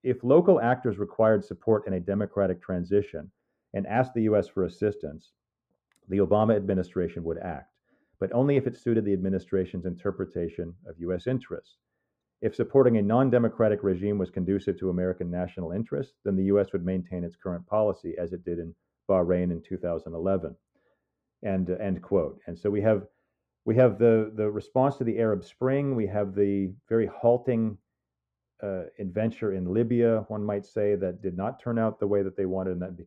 If local actors required support in a democratic transition and asked the U.S. for assistance, the Obama administration would act, but only if it suited the administration's interpretation of U.S. interests. If supporting a non democratic regime was conducive to American national interests, then the U.S. would maintain its current policy as it did in Bahrain in 2011 and uh, end quote and so we have we have the the response to the Arab spring we have the very halting uh, adventure in Libya one might say that did not turn out the way that they wanted and that